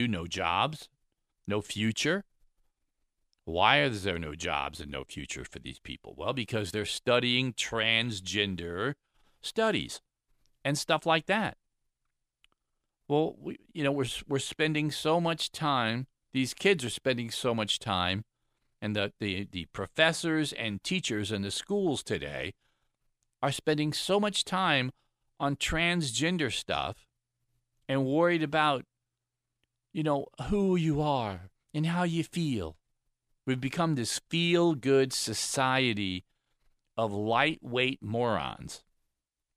no jobs, no future. Why are there no jobs and no future for these people? Well, because they're studying transgender studies and stuff like that. Well, we, you know, we're, we're spending so much time, these kids are spending so much time, and the, the, the professors and teachers in the schools today are spending so much time on transgender stuff and worried about you know who you are and how you feel we've become this feel good society of lightweight morons